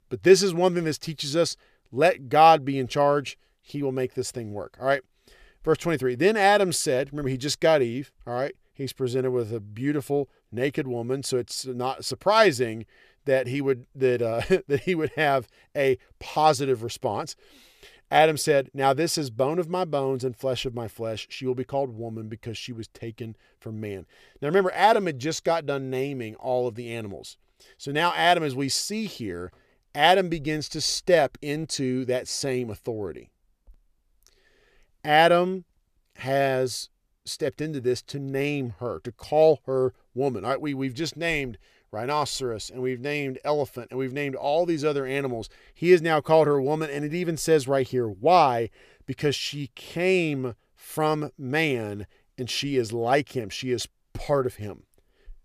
But this is one thing that teaches us: let God be in charge. He will make this thing work. All right. Verse 23. Then Adam said, "Remember, he just got Eve. All right. He's presented with a beautiful naked woman, so it's not surprising." That he would that uh, that he would have a positive response. Adam said, now this is bone of my bones and flesh of my flesh she will be called woman because she was taken from man. Now remember Adam had just got done naming all of the animals. So now Adam as we see here, Adam begins to step into that same authority. Adam has stepped into this to name her, to call her woman right, we, we've just named, Rhinoceros, and we've named elephant, and we've named all these other animals. He has now called her woman, and it even says right here why, because she came from man, and she is like him; she is part of him.